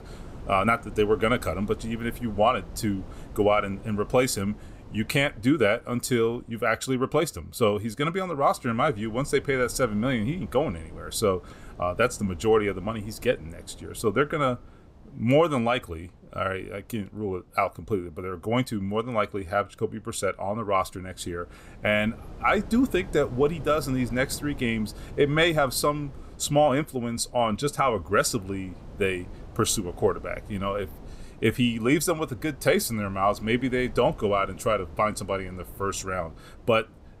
uh, not that they were going to cut him but even if you wanted to go out and, and replace him you can't do that until you've actually replaced him so he's going to be on the roster in my view once they pay that seven million he ain't going anywhere so uh, that's the majority of the money he's getting next year so they're going to more than likely, all right, I can't rule it out completely, but they're going to more than likely have Jacoby Brissett on the roster next year. And I do think that what he does in these next three games, it may have some small influence on just how aggressively they pursue a quarterback. You know, if if he leaves them with a good taste in their mouths, maybe they don't go out and try to find somebody in the first round. But